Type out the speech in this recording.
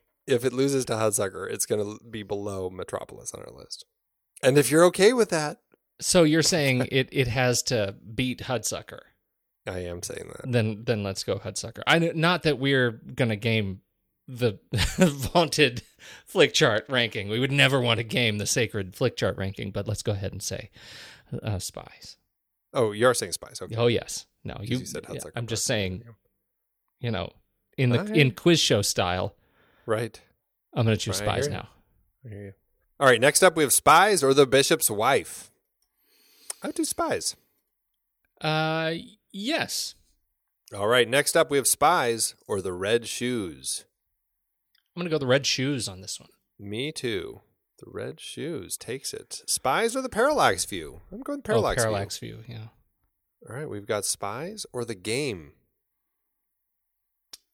if it loses to Hudsucker, it's going to be below Metropolis on our list. And if you're okay with that, so you're saying it it has to beat Hudsucker? I am saying that. Then then let's go Hudsucker. I not that we're going to game the vaunted flick chart ranking. We would never want to game the sacred flick chart ranking. But let's go ahead and say uh, Spies. Oh, you're saying spies okay, oh yes, no, you, you said yeah, like I'm just saying stadium. you know in the right. in quiz show style, right, I'm gonna choose all spies I hear you. now, all right, next up we have spies or the bishop's wife. I do spies, uh yes, all right, next up we have spies or the red shoes. I'm gonna go the red shoes on this one, me too. The red shoes takes it. Spies or the parallax view? I'm going parallax, oh, parallax view. parallax view. Yeah. All right. We've got spies or the game.